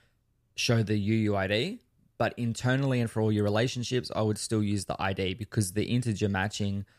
show the uuid but internally and for all your relationships, I would still use the ID because the integer matching